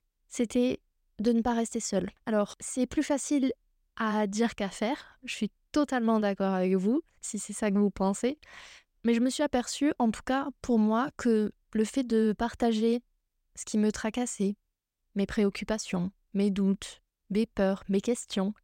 c'était de ne pas rester seule. Alors, c'est plus facile à dire qu'à faire, je suis totalement d'accord avec vous si c'est ça que vous pensez, mais je me suis aperçue en tout cas pour moi que le fait de partager ce qui me tracassait, mes préoccupations, mes doutes, mes peurs, mes questions,